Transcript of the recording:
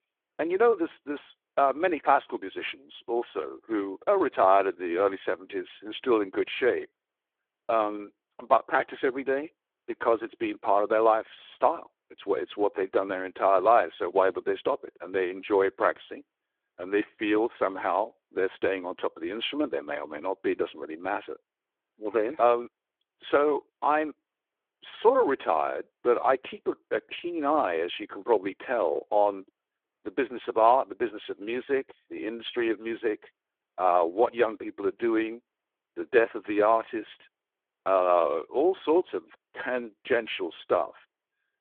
And, you know, there's, there's uh, many classical musicians also who are retired in the early 70s and still in good shape, um, but practice every day because it's been part of their lifestyle. It's what, it's what they've done their entire lives, so why would they stop it? And they enjoy practicing, and they feel somehow they're staying on top of the instrument. They may or may not be. It doesn't really matter. Okay. Um So I'm sort of retired, but I keep a, a keen eye, as you can probably tell, on... The business of art the business of music the industry of music uh, what young people are doing the death of the artist uh, all sorts of tangential stuff